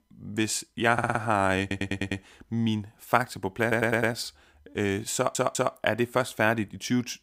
hvis jeg har øh, min fakta på plads, øh, så er det først færdigt i